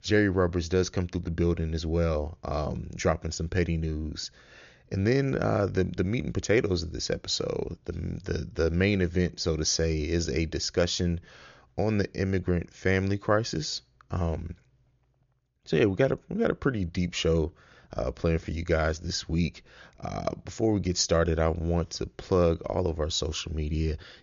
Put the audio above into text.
Jerry Roberts does come through the building as well, um, dropping some petty news. And then uh, the the meat and potatoes of this episode the, the the main event, so to say, is a discussion on the immigrant family crisis. Um, so yeah, we got a we got a pretty deep show uh playing for you guys this week. Uh before we get started, I want to plug all of our social media.